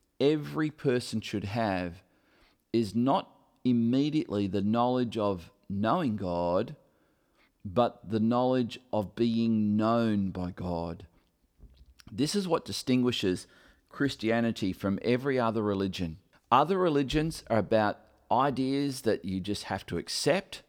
every person should have is not immediately the knowledge of knowing God, but the knowledge of being known by God. This is what distinguishes Christianity from every other religion. Other religions are about ideas that you just have to accept,